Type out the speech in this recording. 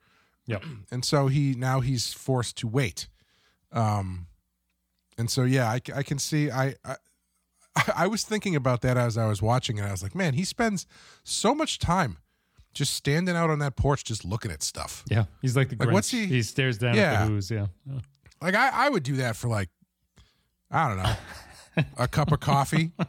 Yep. And so he now he's forced to wait. Um, and so yeah, I, I can see. I, I I was thinking about that as I was watching, and I was like, man, he spends so much time. Just standing out on that porch, just looking at stuff. Yeah, he's like the. Like, what's he? He stares down. Yeah, at the hoos. yeah. like I, I, would do that for like, I don't know, a cup of coffee,